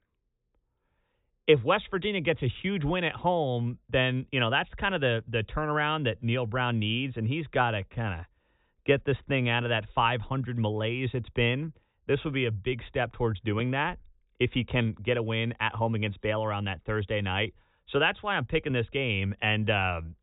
If West Virginia gets a huge win at home, then, you know, that's kind of the, the turnaround that Neil Brown needs. And he's got to kind of. Get this thing out of that 500 malaise it's been. This would be a big step towards doing that if he can get a win at home against Baylor on that Thursday night. So that's why I'm picking this game. And, uh,